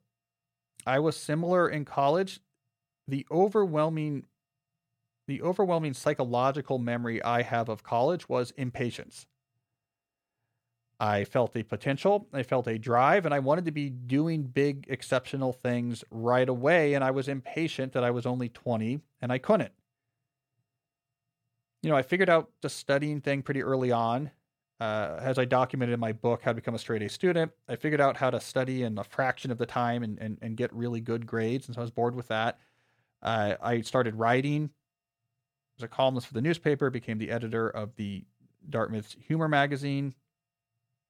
I was similar in college the overwhelming, the overwhelming psychological memory i have of college was impatience. i felt a potential, i felt a drive, and i wanted to be doing big, exceptional things right away, and i was impatient that i was only 20 and i couldn't. you know, i figured out the studying thing pretty early on, uh, as i documented in my book, how to become a straight a student. i figured out how to study in a fraction of the time and, and, and get really good grades, and so i was bored with that. Uh, I started writing. I was a columnist for the newspaper. Became the editor of the Dartmouth's humor magazine.